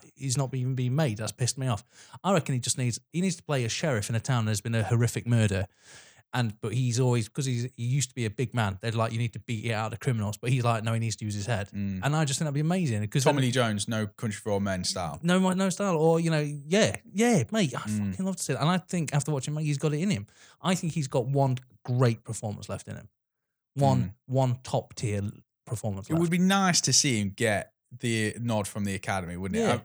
is not even being made that's pissed me off i reckon he just needs he needs to play a sheriff in a town that has been a horrific murder and but he's always because he used to be a big man they would like you need to beat it out of the criminals but he's like no he needs to use his head mm. and i just think that'd be amazing because Lee jones no country for all men style no no style or you know yeah yeah mate i mm. fucking love to see that and i think after watching mate he's got it in him i think he's got one great performance left in him one mm. one top tier performance left. it would be nice to see him get the nod from the academy wouldn't it yeah. like